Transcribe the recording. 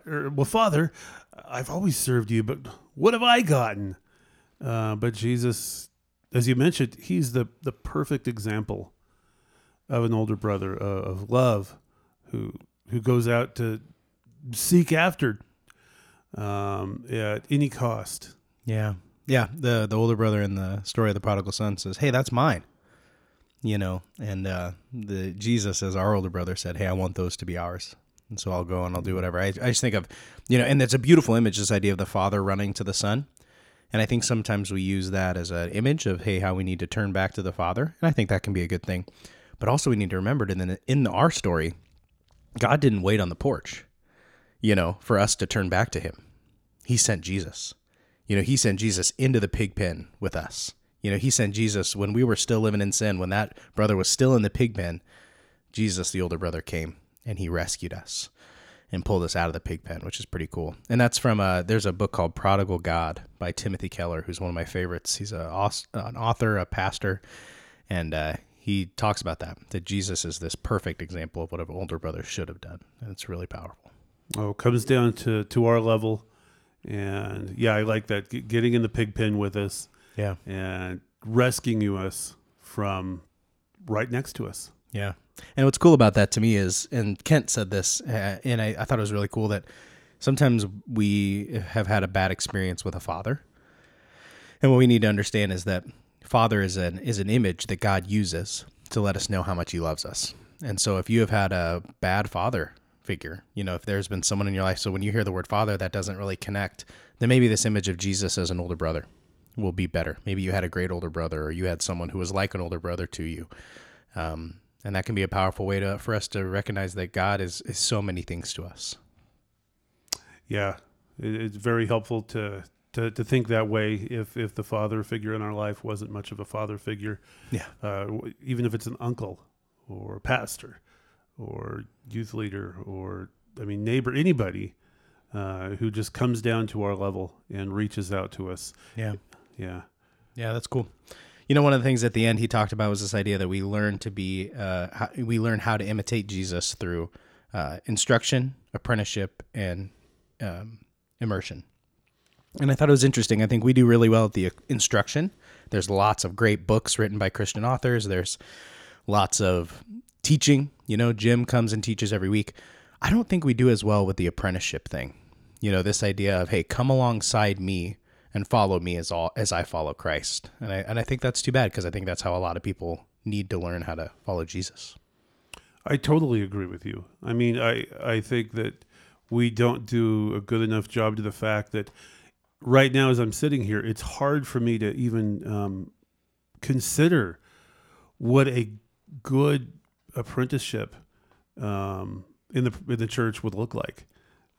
or, well father i've always served you but what have i gotten uh, but jesus as you mentioned he's the, the perfect example of an older brother uh, of love who, who goes out to seek after um, yeah. At any cost. Yeah. Yeah. The, the older brother in the story of the prodigal son says, Hey, that's mine. You know? And, uh, the Jesus says, our older brother said, Hey, I want those to be ours. And so I'll go and I'll do whatever I, I just think of, you know, and that's a beautiful image, this idea of the father running to the son. And I think sometimes we use that as an image of, Hey, how we need to turn back to the father. And I think that can be a good thing, but also we need to remember it. And then in our story, God didn't wait on the porch. You know, for us to turn back to him, he sent Jesus. You know, he sent Jesus into the pig pen with us. You know, he sent Jesus when we were still living in sin, when that brother was still in the pig pen, Jesus, the older brother, came and he rescued us and pulled us out of the pig pen, which is pretty cool. And that's from a, there's a book called Prodigal God by Timothy Keller, who's one of my favorites. He's a, an author, a pastor, and uh, he talks about that, that Jesus is this perfect example of what an older brother should have done. And it's really powerful. Oh, it comes down to, to our level, and yeah, I like that G- getting in the pig pen with us, yeah, and rescuing us from right next to us. yeah, and what's cool about that to me is, and Kent said this, uh, and I, I thought it was really cool that sometimes we have had a bad experience with a father, and what we need to understand is that father is an is an image that God uses to let us know how much he loves us, and so if you have had a bad father figure, you know, if there's been someone in your life, so when you hear the word father, that doesn't really connect, then maybe this image of Jesus as an older brother will be better. Maybe you had a great older brother or you had someone who was like an older brother to you. Um, and that can be a powerful way to, for us to recognize that God is, is so many things to us. Yeah, it's very helpful to, to, to think that way. If, if the father figure in our life, wasn't much of a father figure, yeah. uh, even if it's an uncle or a pastor. Or youth leader, or I mean, neighbor, anybody uh, who just comes down to our level and reaches out to us. Yeah. Yeah. Yeah, that's cool. You know, one of the things at the end he talked about was this idea that we learn to be, uh, how, we learn how to imitate Jesus through uh, instruction, apprenticeship, and um, immersion. And I thought it was interesting. I think we do really well at the instruction. There's lots of great books written by Christian authors, there's lots of Teaching, you know, Jim comes and teaches every week. I don't think we do as well with the apprenticeship thing. You know, this idea of hey, come alongside me and follow me as all, as I follow Christ, and I and I think that's too bad because I think that's how a lot of people need to learn how to follow Jesus. I totally agree with you. I mean, I I think that we don't do a good enough job to the fact that right now, as I'm sitting here, it's hard for me to even um, consider what a good Apprenticeship um, in, the, in the church would look like.